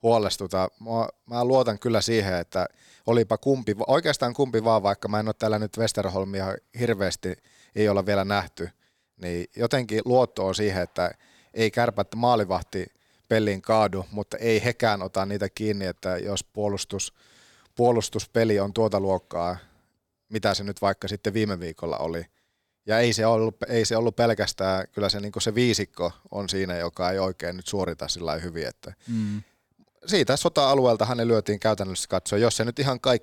huolestuta. mä luotan kyllä siihen, että olipa kumpi, oikeastaan kumpi vaan, vaikka mä en ole täällä nyt Westerholmia hirveästi, ei olla vielä nähty, niin jotenkin luotto on siihen, että ei kärpätä maalivahti peliin kaadu, mutta ei hekään ota niitä kiinni, että jos puolustus, puolustuspeli on tuota luokkaa, mitä se nyt vaikka sitten viime viikolla oli. Ja ei se ollut, ei se ollut pelkästään, kyllä se, niin se viisikko on siinä, joka ei oikein nyt suorita sillä lailla hyvin. Että mm. Siitä sota-alueeltahan ne lyötiin käytännössä katsoa, jos se nyt ihan